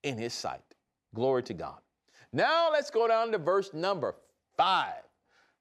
in His sight. Glory to God. Now let's go down to verse number five.